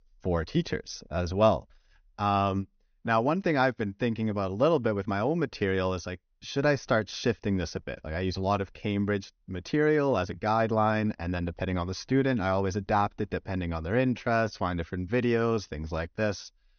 for teachers as well. Um, now, one thing I've been thinking about a little bit with my own material is like. Should I start shifting this a bit? Like, I use a lot of Cambridge material as a guideline. And then, depending on the student, I always adapt it depending on their interests, find different videos, things like this.